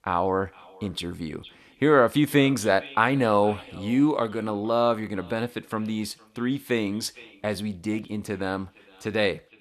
our interview. Here are a few things that I know you are going to love, you're going to benefit from these three things as we dig into them today.